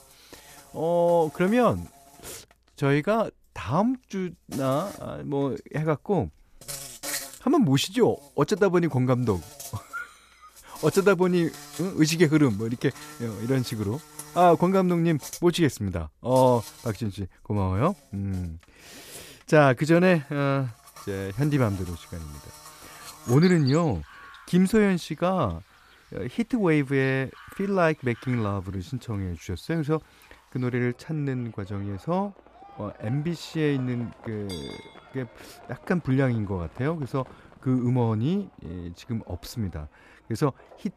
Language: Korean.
어, 그러면 저희가 다음 주나 뭐 해갖고 한번 모시죠. 어쩌다 보니 권감독. 어쩌다 보니 응? 의식의 흐름 뭐 이렇게 이런 식으로. 아, 권 감독님, 모시겠습니다. 어, 박진 씨, 고마워요. 음 자, 그 전에, 어, 제, 현디맘대로 시간입니다. 오늘은요, 김소연 씨가 히트웨이브의 Feel Like Making Love를 신청해 주셨어요. 그래서 그 노래를 찾는 과정에서 MBC에 있는 그, 약간 불량인 것 같아요. 그래서 그 음원이 지금 없습니다. 그래서